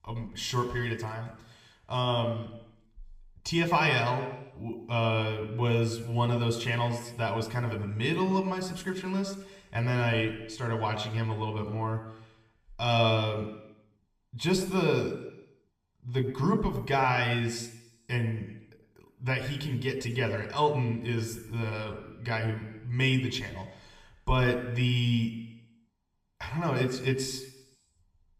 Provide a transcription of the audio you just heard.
a short period of time. Um TFIL uh was one of those channels that was kind of in the middle of my subscription list and then I started watching him a little bit more. Um uh, just the the group of guys in that he can get together. Elton is the guy who made the channel. But the I don't know, it's it's